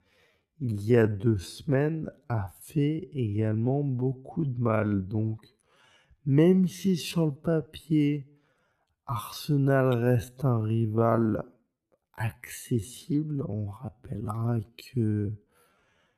il y a deux semaines a fait également beaucoup de mal. Donc même si sur le papier, Arsenal reste un rival accessible, on rappellera que